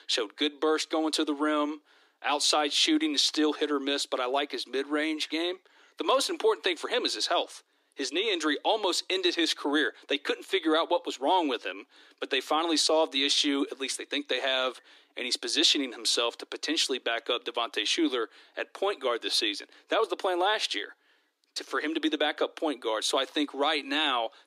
Showed good burst going to the rim. Outside shooting is still hit or miss, but I like his mid-range game. The most important thing for him is his health. His knee injury almost ended his career. They couldn't figure out what was wrong with him, but they finally solved the issue. At least they think they have. And he's positioning himself to potentially back up Devontae Shuler at point guard this season. That was the plan last year to, for him to be the backup point guard. So I think right now